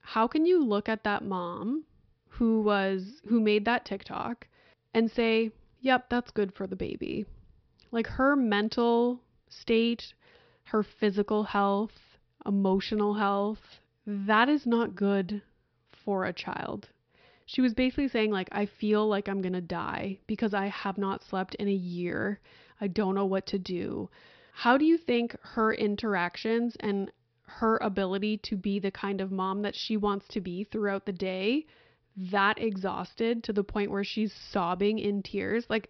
how can you look at that mom who was who made that TikTok and say, "Yep, that's good for the baby." Like her mental state, her physical health, emotional health, that is not good for a child. She was basically saying like I feel like I'm going to die because I have not slept in a year. I don't know what to do. How do you think her interactions and her ability to be the kind of mom that she wants to be throughout the day that exhausted to the point where she's sobbing in tears? Like